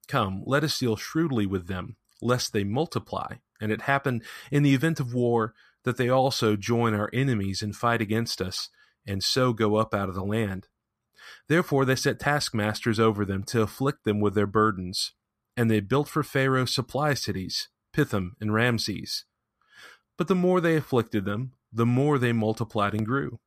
Come, let us deal shrewdly with them, lest they multiply and It happened in the event of war that they also join our enemies and fight against us." And so go up out of the land. Therefore, they set taskmasters over them to afflict them with their burdens. And they built for Pharaoh supply cities Pithom and Ramses. But the more they afflicted them, the more they multiplied and grew.